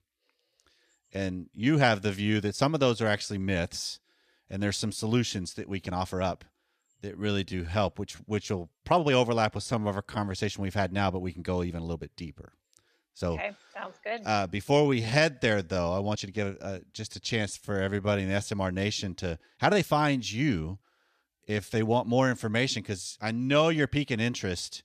And you have the view that some of those are actually myths, and there's some solutions that we can offer up. That really do help, which which will probably overlap with some of our conversation we've had now, but we can go even a little bit deeper. So, okay, sounds good. Uh, before we head there, though, I want you to give a, a, just a chance for everybody in the SMR Nation to how do they find you if they want more information? Because I know you're peaking interest.